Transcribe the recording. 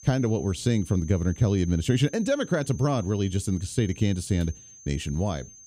kind of what we're seeing from the Governor Kelly administration and Democrats abroad, really, just in the state of Kansas and nationwide.